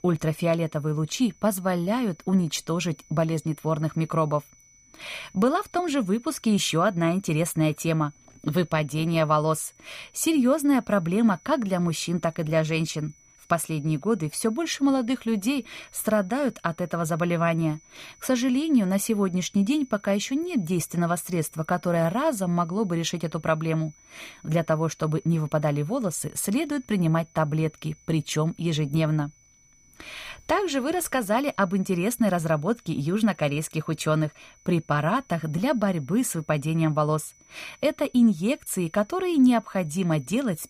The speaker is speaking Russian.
Ультрафиолетовые лучи позволяют уничтожить болезнетворных микробов. Была в том же выпуске еще одна интересная тема Выпадение волос. Серьезная проблема как для мужчин, так и для женщин. В последние годы все больше молодых людей страдают от этого заболевания. К сожалению, на сегодняшний день пока еще нет действенного средства, которое разом могло бы решить эту проблему. Для того, чтобы не выпадали волосы, следует принимать таблетки, причем ежедневно. Также вы рассказали об интересной разработке южнокорейских ученых препаратах для борьбы с выпадением волос. Это инъекции, которые необходимо делать с